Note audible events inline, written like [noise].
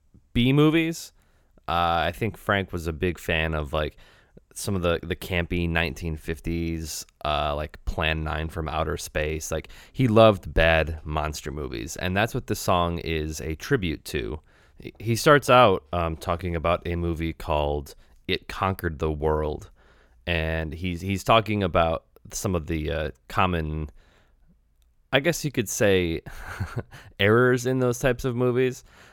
B movies. Uh, I think Frank was a big fan of like some of the the campy 1950s, uh, like Plan Nine from Outer Space. Like he loved bad monster movies, and that's what the song is a tribute to. He starts out um, talking about a movie called It Conquered the World, and he's he's talking about some of the uh, common, I guess you could say, [laughs] errors in those types of movies.